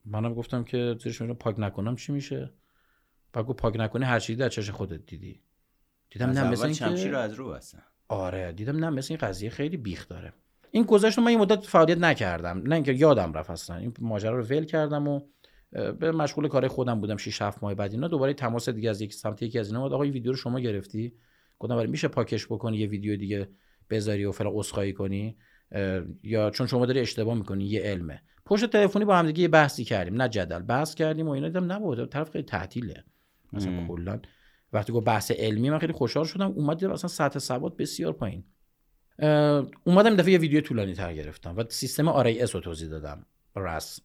منم گفتم که زیرش پاک نکنم چی میشه بگو پاک نکنی هر در چش خودت دیدی دیدم نه مثلا چمچی که... رو از رو اصلا. آره دیدم نه مثلا این قضیه خیلی بیخ داره این گذشت من این مدت فعالیت نکردم نه اینکه یادم رفت اصلا. این ماجرا رو ول کردم و به مشغول کار خودم بودم 6 7 ماه بعد اینا دوباره ای تماس دیگه از یک سمت یکی از اینا اومد آقا این ویدیو رو شما گرفتی گفتم برای میشه پاکش بکنی یه ویدیو دیگه بذاری و فلان اسخای کنی اه... یا چون شما داری اشتباه میکنی یه علمه پشت تلفنی با همدیگه بحثی کردیم نه جدل بحث کردیم و اینا دیدم نبوده طرف خیلی تعطیله مثلا کلا وقتی گفت بحث علمی من خیلی خوشحال شدم اومد دیده اصلا سطح سواد بسیار پایین اومدم دفعه یه ویدیو طولانی تر گرفتم و سیستم آر ای اس رو توضیح دادم راس